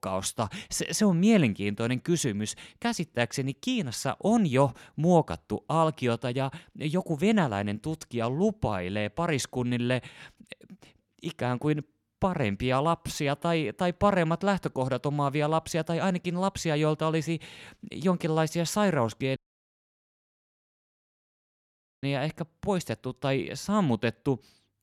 Se, se on mielenkiintoinen kysymys. Käsittääkseni Kiinassa on jo muokattu alkiota ja joku venäläinen tutkija lupailee pariskunnille ikään kuin parempia lapsia tai, tai paremmat lähtökohdat omaavia lapsia tai ainakin lapsia, joilta olisi jonkinlaisia sairauspieniä ehkä poistettu tai sammutettu.